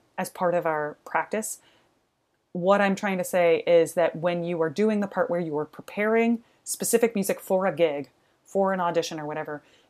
as part of our practice. What I'm trying to say is that when you are doing the part where you are preparing specific music for a gig, for an audition, or whatever,